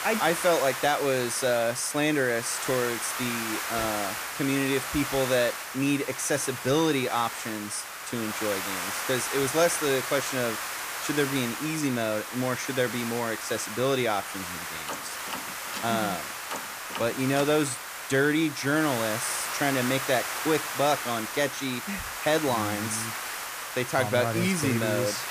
I, d- I felt like that was uh, slanderous towards the uh, community of people that need accessibility options to enjoy games because it was less the question of should there be an easy mode and more? Should there be more accessibility options in games? Um, mm-hmm. But you know, those dirty journalists trying to make that quick buck on catchy headlines, mm-hmm. they talk All about the easy babies. mode.